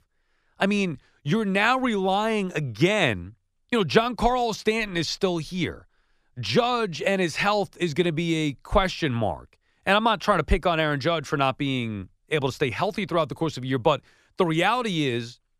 I mean, you're now relying again. You know, John Carl Stanton is still here. Judge and his health is going to be a question mark. And I'm not trying to pick on Aaron Judge for not being able to stay healthy throughout the course of a year. But the reality is,